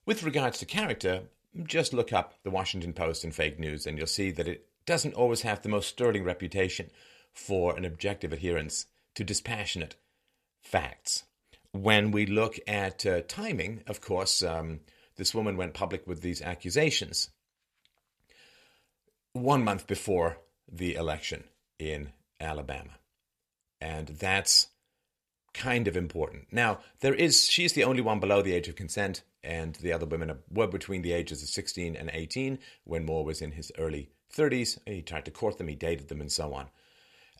with regards to character, just look up the Washington Post and fake news, and you'll see that it doesn't always have the most sterling reputation for an objective adherence to dispassionate facts. When we look at uh, timing, of course, um, this woman went public with these accusations. One month before the election in Alabama, and that 's kind of important now there is she's the only one below the age of consent, and the other women were between the ages of sixteen and eighteen when Moore was in his early thirties he tried to court them, he dated them, and so on